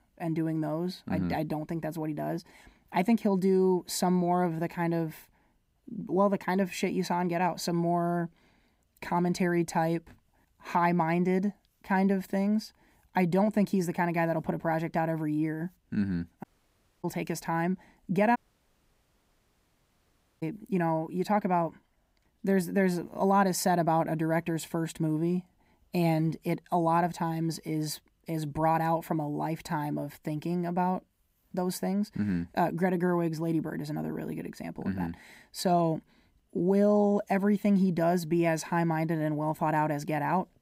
and doing those uh-huh. I, I don't think that's what he does i think he'll do some more of the kind of well, the kind of shit you saw in Get Out, some more commentary type, high-minded kind of things. I don't think he's the kind of guy that'll put a project out every year. Mm-hmm. he'll take his time. Get Out you know, you talk about there's there's a lot is said about a director's first movie, and it a lot of times is is brought out from a lifetime of thinking about those things mm-hmm. uh, Greta Gerwig's ladybird is another really good example mm-hmm. of that so will everything he does be as high-minded and well thought out as get out